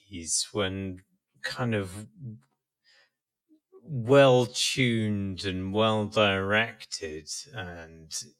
when kind of well tuned and well directed and